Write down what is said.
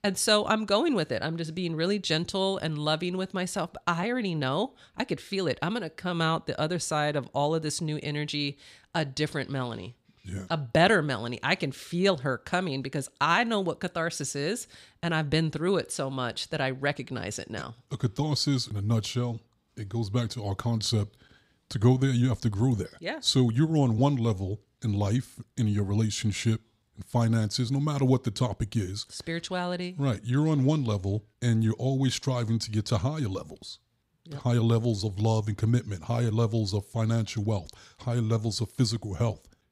And so I'm going with it. I'm just being really gentle and loving with myself. I already know I could feel it. I'm going to come out the other side of all of this new energy, a different Melanie. Yeah. A better Melanie, I can feel her coming because I know what catharsis is, and I've been through it so much that I recognize it now. A catharsis, in a nutshell, it goes back to our concept: to go there, you have to grow there. Yeah. So you're on one level in life, in your relationship, in finances. No matter what the topic is, spirituality. Right. You're on one level, and you're always striving to get to higher levels, yep. higher levels of love and commitment, higher levels of financial wealth, higher levels of physical health.